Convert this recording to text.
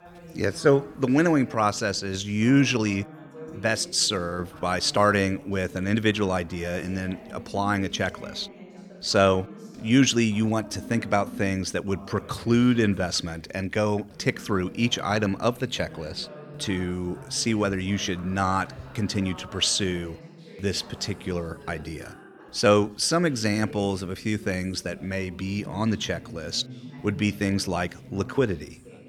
Yeah. So the winnowing process is usually best served by starting with an individual idea and then applying a checklist. So Usually, you want to think about things that would preclude investment and go tick through each item of the checklist to see whether you should not continue to pursue this particular idea. So, some examples of a few things that may be on the checklist would be things like liquidity.